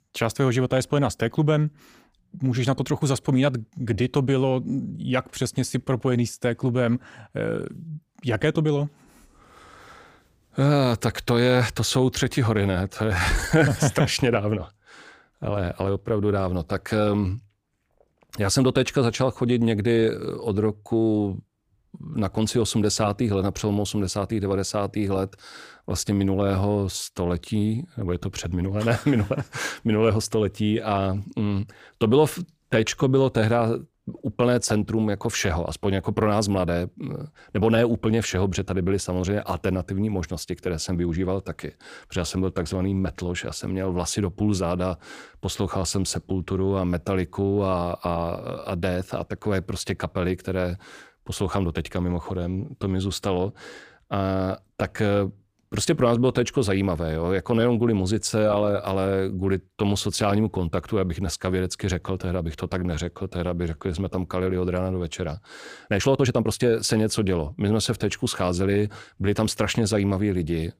Část tvého života je spojena s T-klubem. Můžeš na to trochu zaspomínat, kdy to bylo, jak přesně si propojený s té klubem, jaké to bylo? Tak to, je, to jsou třetí hory, ne? To je strašně dávno, ale, ale opravdu dávno. Tak já jsem do tečka začal chodit někdy od roku na konci 80. let, na přelomu 80. 90. let vlastně minulého století, nebo je to předminulé, ne, minulé, minulého století a mm, to bylo, tečko bylo tehda úplné centrum jako všeho, aspoň jako pro nás mladé, nebo ne úplně všeho, protože tady byly samozřejmě alternativní možnosti, které jsem využíval taky, protože já jsem byl takzvaný metloš, já jsem měl vlasy do půl záda, poslouchal jsem sepulturu a metaliku a, a, a death a takové prostě kapely, které poslouchám do teďka mimochodem, to mi zůstalo, a, tak Prostě pro nás bylo Tečko zajímavé, jo? jako nejen kvůli muzice, ale, ale kvůli tomu sociálnímu kontaktu, abych dneska vědecky řekl, teda bych to tak neřekl, teda bych řekl, že jsme tam kalili od rána do večera. Nešlo o to, že tam prostě se něco dělo. My jsme se v Tečku scházeli, byli tam strašně zajímaví lidi,